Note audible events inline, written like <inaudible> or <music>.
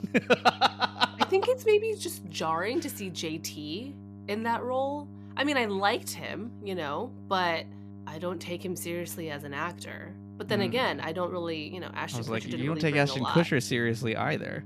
<laughs> I think it's maybe just jarring to see JT in that role. I mean, I liked him, you know, but I don't take him seriously as an actor. But then again, mm. I don't really, you know, Ashton I was Kutcher. Like, didn't you really don't take bring Ashton Kutcher seriously either.